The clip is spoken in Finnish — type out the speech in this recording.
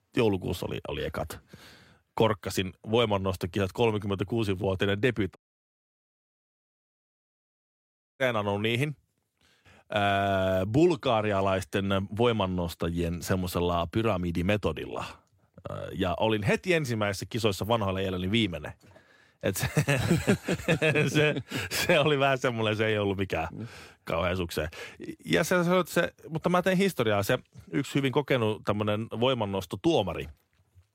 joulukuussa oli, oli ekat. Korkkasin voimannostokisat 36-vuotiaiden debutanttina. treenannut niihin, bulgaarialaisten voimannostajien semmoisella pyramidimetodilla. Ja olin heti ensimmäisessä kisoissa vanhoilla jäljelläni viimeinen. Että se, se, se oli vähän semmoinen, se ei ollut mikään ja se, se, se, Mutta mä teen historiaa. Se yksi hyvin kokenut tämmöinen tuomari.